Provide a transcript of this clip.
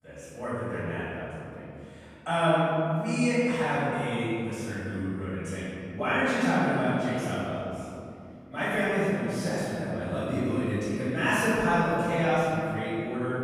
this or that they're mad about something. Um, we have a listener who wrote in saying, "Why aren't you talking about jigsaw puzzles?" My family has been obsessed with them. I love the ability to take a massive pile of chaos and create order,